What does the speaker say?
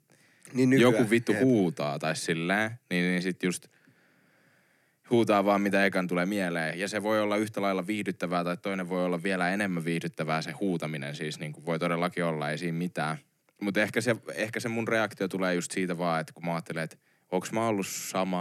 joku vittu huutaa tai sillä niin, niin sitten just, huutaa vaan mitä ekan tulee mieleen. Ja se voi olla yhtä lailla viihdyttävää tai toinen voi olla vielä enemmän viihdyttävää se huutaminen. Siis niin kuin voi todellakin olla, ei siinä mitään. Mutta ehkä se, ehkä se, mun reaktio tulee just siitä vaan, että kun mä ajattelen, että onko mä ollut